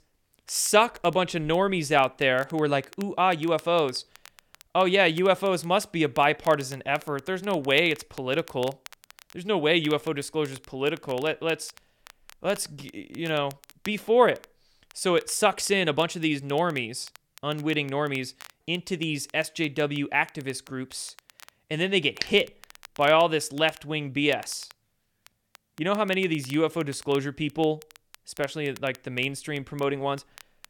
suck a bunch of normies out there who are like, "Ooh ah, UFOs! Oh yeah, UFOs must be a bipartisan effort. There's no way it's political. There's no way UFO disclosure is political. Let us let's, let's you know be for it." So it sucks in a bunch of these normies, unwitting normies, into these SJW activist groups and then they get hit by all this left-wing bs you know how many of these ufo disclosure people especially like the mainstream promoting ones